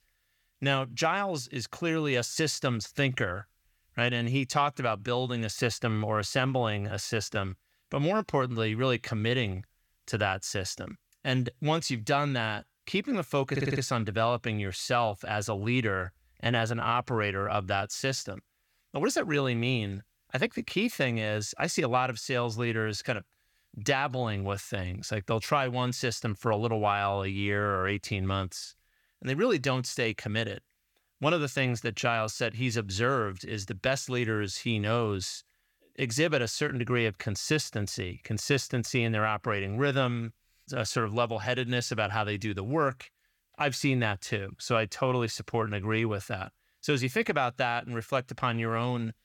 now giles is clearly a systems thinker right and he talked about building a system or assembling a system but more importantly really committing to that system and once you've done that keeping the focus on developing yourself as a leader and as an operator of that system now what does that really mean I think the key thing is I see a lot of sales leaders kind of dabbling with things. Like they'll try one system for a little while, a year or 18 months, and they really don't stay committed. One of the things that Giles said he's observed is the best leaders he knows exhibit a certain degree of consistency, consistency in their operating rhythm, a sort of level-headedness about how they do the work. I've seen that too. So I totally support and agree with that. So as you think about that and reflect upon your own